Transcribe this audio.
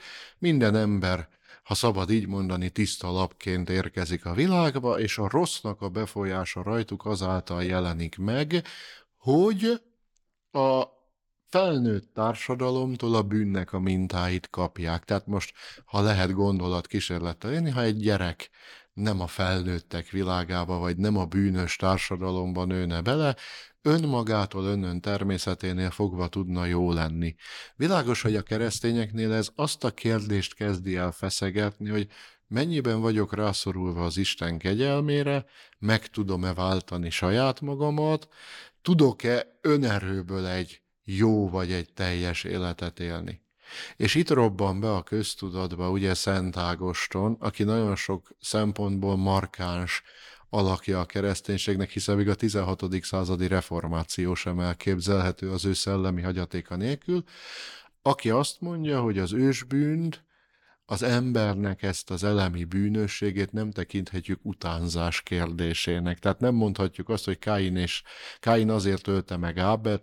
minden ember, ha szabad így mondani, tiszta lapként érkezik a világba, és a rossznak a befolyása rajtuk azáltal jelenik meg, hogy a felnőtt társadalomtól a bűnnek a mintáit kapják. Tehát most, ha lehet gondolat kísérlettel élni, ha egy gyerek nem a felnőttek világába, vagy nem a bűnös társadalomban nőne bele, önmagától önön természeténél fogva tudna jó lenni. Világos, hogy a keresztényeknél ez azt a kérdést kezdi el feszegetni, hogy mennyiben vagyok rászorulva az Isten kegyelmére, meg tudom-e váltani saját magamat, tudok-e önerőből egy jó vagy egy teljes életet élni. És itt robban be a köztudatba, ugye Szent Ágoston, aki nagyon sok szempontból markáns alakja a kereszténységnek, hiszen még a 16. századi reformáció sem elképzelhető az ő szellemi hagyatéka nélkül, aki azt mondja, hogy az ősbűnt, az embernek ezt az elemi bűnösségét nem tekinthetjük utánzás kérdésének. Tehát nem mondhatjuk azt, hogy Káin, is, Káin azért ölte meg Ábet,